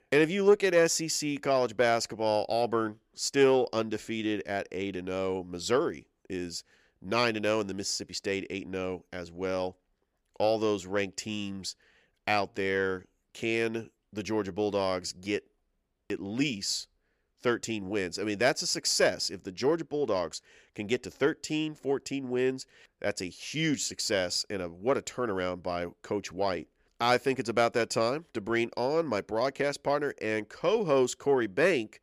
And if you look at SEC college basketball, Auburn still undefeated at 8 and 0, Missouri is 9 and 0 and the Mississippi State 8 0 as well. All those ranked teams out there can the Georgia Bulldogs get at least 13 wins? I mean, that's a success. If the Georgia Bulldogs can get to 13, 14 wins, that's a huge success. And a, what a turnaround by Coach White. I think it's about that time to bring on my broadcast partner and co host, Corey Bank,